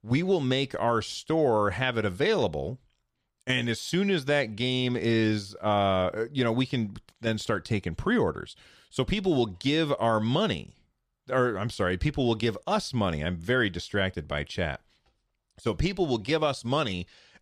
we will make our store have it available and as soon as that game is uh, you know we can then start taking pre-orders so people will give our money or I'm sorry people will give us money I'm very distracted by chat so people will give us money